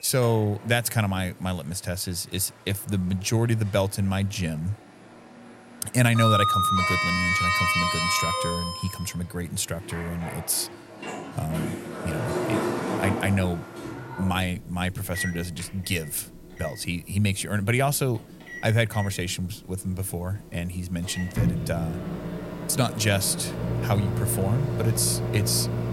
So that's kind of my my litmus test. Is is if the majority of the belts in my gym, and I know that I come from a good lineage and I come from a good instructor, and he comes from a great instructor, and it's um, you know, it, it I I know my my professor doesn't just give belts. He he makes you earn it, but he also. I've had conversations with him before and he's mentioned that it, uh it's not just how you perform but it's it's